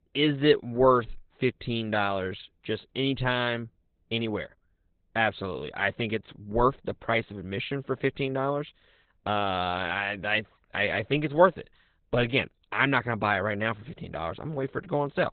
is it worth $15 just anytime, anywhere? Absolutely, I think it's worth the price of admission for $15. Uh, I, I, I think it's worth it. But again, I'm not gonna buy it right now for $15. I'm gonna wait for it to go on